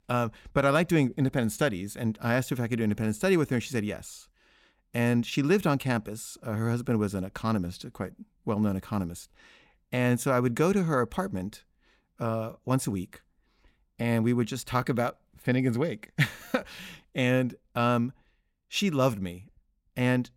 but I liked doing independent studies. And I asked her if I could do independent study with her, and she said yes. And she lived on campus. Uh, her husband was an economist, a quite well-known economist. And so I would go to her apartment uh, once a week, and we would just talk about *Finnegans Wake*. and um, she loved me, and